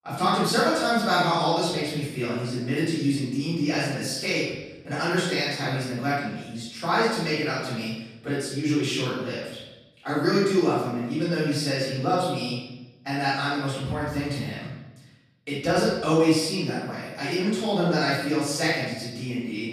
I've talked to him several times about how all this makes me feel, and he's admitted to using D and D as an escape and understands how he's neglecting me. He tries to make it up to me, but it's usually short lived i really do love him and even though he says he loves me and that i'm the most important thing to him it doesn't always seem that way i even told him that i feel second to d&d